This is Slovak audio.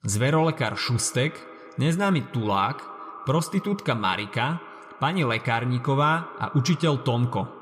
zverolekár Šustek, neznámy Tulák, prostitútka Marika, pani Lekárniková a učiteľ Tomko.